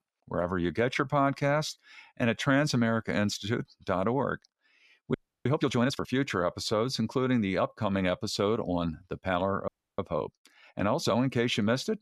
wherever you get your podcasts, and at TransamericaInstitute.org. We hope you'll join us for future episodes, including the upcoming episode on the Power of Hope, and also, in case you missed it,